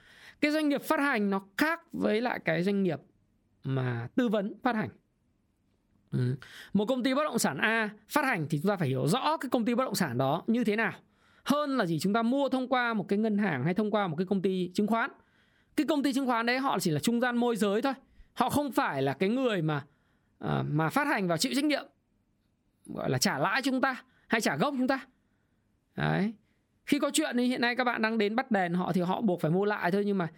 cái doanh nghiệp phát hành nó khác với lại cái doanh nghiệp mà tư vấn phát hành. Ừ. Một công ty bất động sản A phát hành thì chúng ta phải hiểu rõ cái công ty bất động sản đó như thế nào hơn là gì chúng ta mua thông qua một cái ngân hàng hay thông qua một cái công ty chứng khoán, cái công ty chứng khoán đấy họ chỉ là trung gian môi giới thôi. Họ không phải là cái người mà Mà phát hành và chịu trách nhiệm Gọi là trả lãi chúng ta Hay trả gốc chúng ta Đấy Khi có chuyện thì hiện nay các bạn đang đến bắt đèn họ Thì họ buộc phải mua lại thôi Nhưng mà